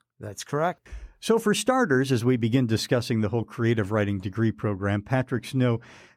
That's correct. So, for starters, as we begin discussing the whole creative writing degree program, Patrick Snow,